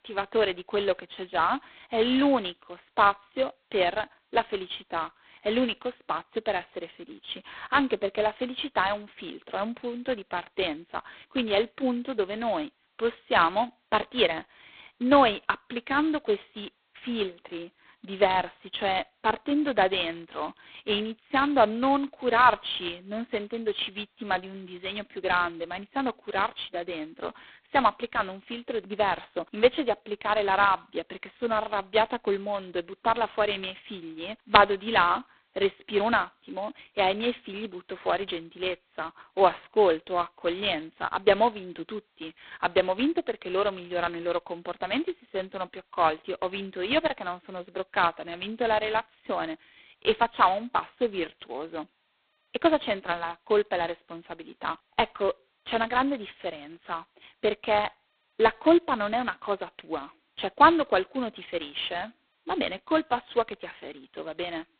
di quello che c'è già è l'unico spazio per la felicità, è l'unico spazio per essere felici, anche perché la felicità è un filtro, è un punto di partenza, quindi è il punto dove noi possiamo partire noi applicando questi filtri diversi, cioè partendo da dentro e iniziando a non curarci, non sentendoci vittima di un disegno più grande, ma iniziando a curarci da dentro, stiamo applicando un filtro diverso. Invece di applicare la rabbia perché sono arrabbiata col mondo e buttarla fuori ai miei figli, vado di là respiro un attimo e ai miei figli butto fuori gentilezza, o ascolto, o accoglienza. Abbiamo vinto tutti. Abbiamo vinto perché loro migliorano i loro comportamenti, si sentono più accolti. Ho vinto io perché non sono sbroccata, ne ho vinto la relazione. E facciamo un passo virtuoso. E cosa c'entra la colpa e la responsabilità? Ecco, c'è una grande differenza, perché la colpa non è una cosa tua. Cioè, quando qualcuno ti ferisce... Va bene, colpa sua che ti ha ferito, va bene?